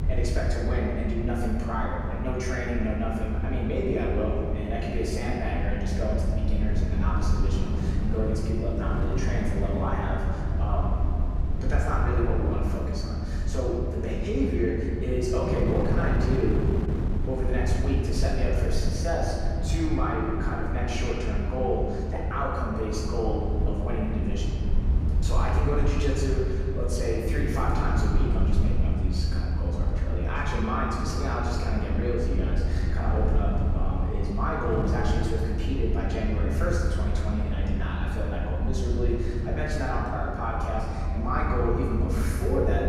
And expect to win and do nothing prior, like no training, no nothing. I mean, maybe I will, and I could be a sandbagger and just go into the beginners or the novice division and go against people who have not really trained to the level I have. Um, but that's not really what we want to focus on. So the behavior is okay, what can I do over the next week to set me up for success to my kind of next short term goal, the outcome based goal of winning the division? So, I can go to jujitsu, let's say three to five times a week. I'm just making up these kind of goals arbitrarily. Actually, mine specifically, I'll just kind of get real with you guys, kind of open up um, is my goal was actually to have competed by January 1st of 2020, and I did not. I failed that goal miserably. I've mentioned that on prior podcasts. And my goal, even before that,